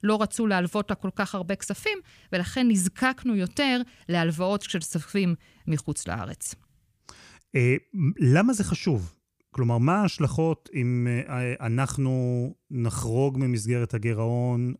לא רצו להלוות לה כל כך הרבה כספים, ולכן נזקקנו יותר להלוואות של כספים מחוץ לארץ. למה זה חשוב? כלומר, מה ההשלכות אם אנחנו נחרוג ממסגרת הגירעון